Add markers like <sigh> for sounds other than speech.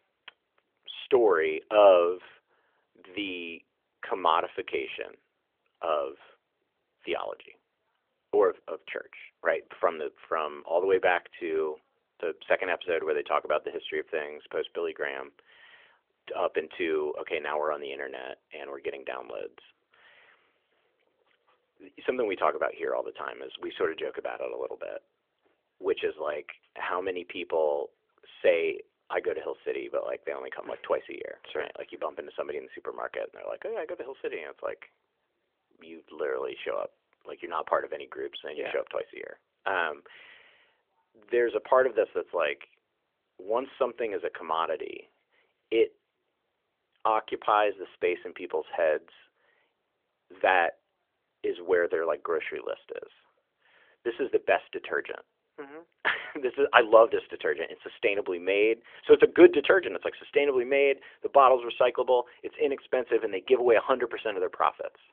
story of the commodification of theology or of, of church, right? From the from all the way back to. The second episode where they talk about the history of things, post Billy Graham, up into okay, now we're on the internet and we're getting downloads. Something we talk about here all the time is we sort of joke about it a little bit, which is like how many people say I go to Hill City, but like they only come like twice a year. <laughs> sure. Right? Like you bump into somebody in the supermarket and they're like, "Oh yeah, I go to Hill City," and it's like you literally show up like you're not part of any groups and you yeah. show up twice a year. Um, there's a part of this that's like, once something is a commodity, it occupies the space in people's heads. That is where their like grocery list is. This is the best detergent. Mm-hmm. <laughs> this is I love this detergent. It's sustainably made, so it's a good detergent. It's like sustainably made. The bottle's recyclable. It's inexpensive, and they give away hundred percent of their profits,